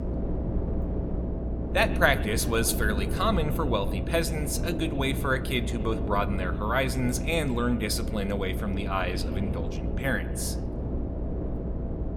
That practice was fairly common for wealthy peasants, a good way for a kid to both broaden their horizons and learn discipline away from the eyes of indulgent parents.